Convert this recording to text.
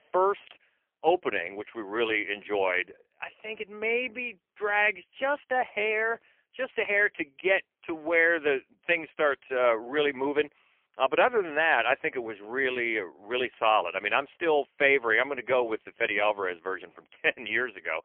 first opening, which we really enjoyed, I think it maybe drags just a hair, just a hair, to get to where the things start uh, really moving. Uh, but other than that, I think it was really, really solid. I mean, I'm still favoring. I'm going to go with the Fede Alvarez version from ten years ago